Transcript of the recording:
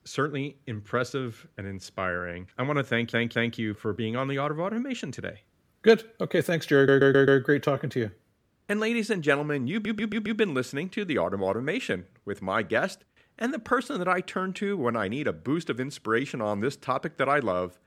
certainly impressive and inspiring. I want to thank you for being on The Art Automation today. Good. Okay, thanks, Jerry. Great talking to you. And ladies and gentlemen, you've been listening to The Art Automation with my guest and the person that I turn to when I need a boost of inspiration on this topic that I love,